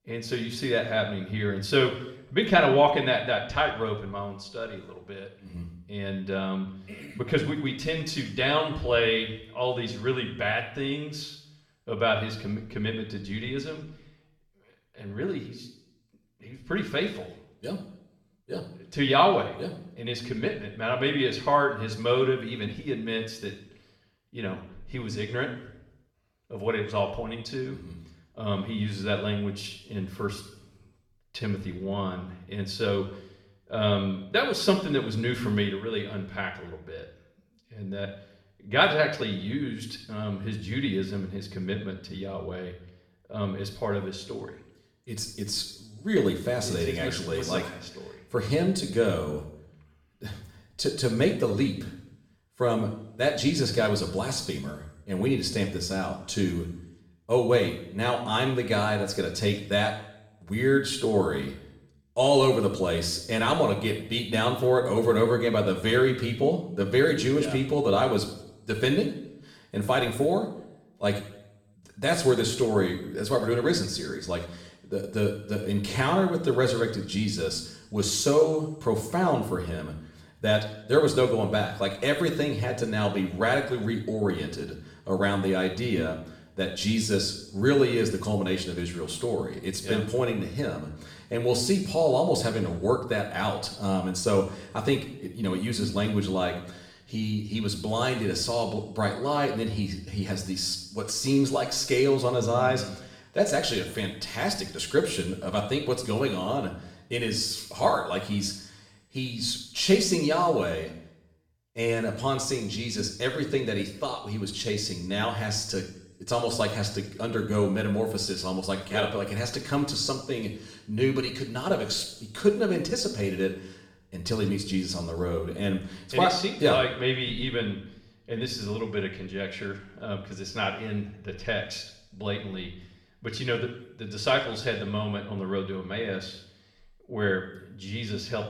And so you see that happening here. And so. I've been kind of walking that, that tightrope in my own study a little bit, mm-hmm. and um, because we, we tend to downplay all these really bad things about his com- commitment to Judaism, and really he's was pretty faithful, yeah, yeah, to Yahweh, yeah, and his commitment. maybe his heart and his motive. Even he admits that you know he was ignorant of what it was all pointing to. Mm-hmm. Um, he uses that language in first. Timothy one, and so um, that was something that was new for me to really unpack a little bit, and that God has actually used um, his Judaism and his commitment to Yahweh um, as part of His story. It's it's really fascinating, it's actually, mes- like story. for Him to go to to make the leap from that Jesus guy was a blasphemer and we need to stamp this out to oh wait now I'm the guy that's going to take that. Weird story, all over the place, and I'm gonna get beat down for it over and over again by the very people, the very Jewish people that I was defending and fighting for. Like that's where this story. That's why we're doing a risen series. Like the the the encounter with the resurrected Jesus was so profound for him that there was no going back. Like everything had to now be radically reoriented around the idea that jesus really is the culmination of israel's story it's yeah. been pointing to him and we'll see paul almost having to work that out um, and so i think it, you know it uses language like he he was blinded and saw a bright light and then he he has these what seems like scales on his eyes mm-hmm. that's actually a fantastic description of i think what's going on in his heart like he's he's chasing yahweh and upon seeing jesus everything that he thought he was chasing now has to it's almost like has to undergo metamorphosis, almost like a caterpillar, yeah. like it has to come to something new. But he could not have he couldn't have anticipated it until he meets Jesus on the road. And, and it I, seems yeah. like maybe even, and this is a little bit of conjecture because um, it's not in the text blatantly. But you know the, the disciples had the moment on the road to Emmaus where Jesus